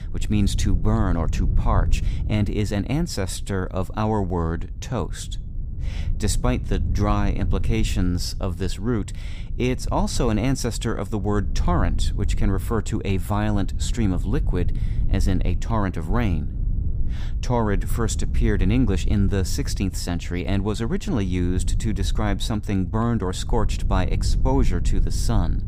which means to burn or to parch and is an ancestor of our word toast. Despite the dry implications of this root, it's also an ancestor of the word torrent, which can refer to a violent stream of liquid as in a torrent of rain. Torrid first appeared in English in the 16th century and was originally used to describe something burned or scorched by exposure to the sun.